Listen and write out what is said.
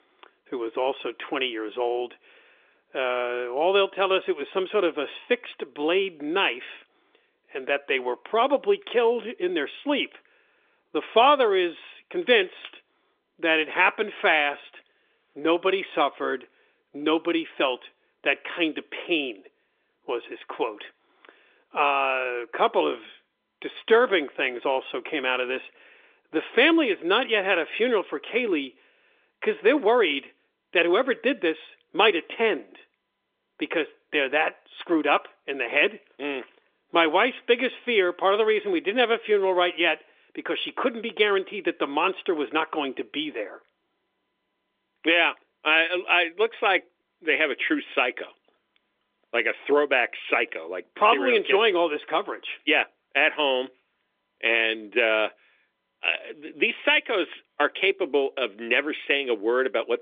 who was also twenty years old all uh, well, they'll tell us it was some sort of a fixed blade knife and that they were probably killed in their sleep the father is convinced that it happened fast nobody suffered nobody felt that kind of pain was his quote uh, a couple of disturbing things also came out of this the family has not yet had a funeral for kaylee cuz they're worried that whoever did this might attend because they're that screwed up in the head. Mm. My wife's biggest fear part of the reason we didn't have a funeral right yet because she couldn't be guaranteed that the monster was not going to be there. Yeah, I, it looks like they have a true psycho, like a throwback psycho, like probably enjoying kid. all this coverage. Yeah, at home and, uh, uh, th- these psychos are capable of never saying a word about what